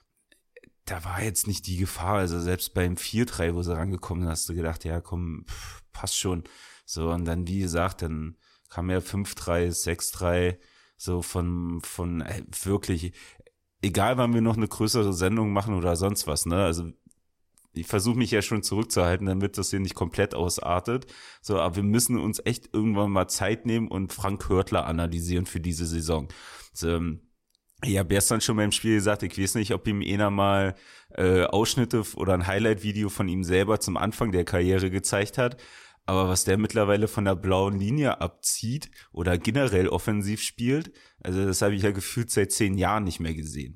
da war jetzt nicht die Gefahr, also selbst beim 4-3, wo sie rangekommen sind, hast du gedacht, ja, komm, passt schon, so, und dann, wie gesagt, dann kam ja 5-3, 6-3, so von, von, ey, wirklich, egal wann wir noch eine größere Sendung machen oder sonst was, ne, also, ich versuche mich ja schon zurückzuhalten, damit das hier nicht komplett ausartet. So, aber wir müssen uns echt irgendwann mal Zeit nehmen und Frank Hörtler analysieren für diese Saison. Ja, ähm, habe gestern schon beim Spiel gesagt, ich weiß nicht, ob ihm einer mal äh, Ausschnitte oder ein Highlight-Video von ihm selber zum Anfang der Karriere gezeigt hat. Aber was der mittlerweile von der blauen Linie abzieht oder generell offensiv spielt, also das habe ich ja gefühlt seit zehn Jahren nicht mehr gesehen.